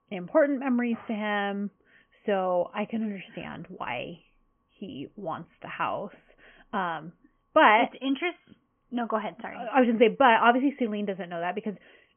important memories to him so i can understand why he wants the house. Um, but it's interest no, go ahead. Sorry. I was just gonna say, but obviously Celine doesn't know that because